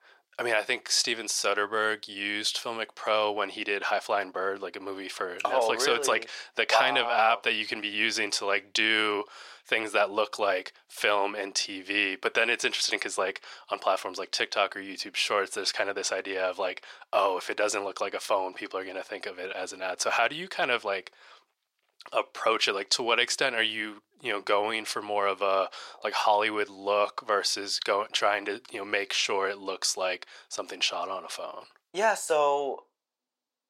I mean, I think Steven Soderbergh used Filmic Pro when he did High Flying Bird, like a movie for oh, Netflix. Really? So it's like the kind wow. of app that you can be using to like do things that look like film and TV. But then it's interesting because like on platforms like TikTok or YouTube Shorts, there's kind of this idea of like, oh, if it doesn't look like a phone, people are going to think of it as an ad. So how do you kind of like approach it like to what extent are you you know going for more of a like hollywood look versus going trying to you know make sure it looks like something shot on a phone yeah so